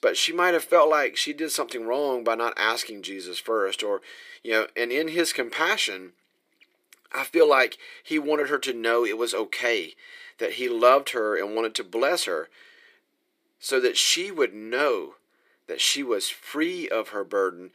but she might have felt like she did something wrong by not asking jesus first or you know and in his compassion i feel like he wanted her to know it was okay that he loved her and wanted to bless her so that she would know that she was free of her burden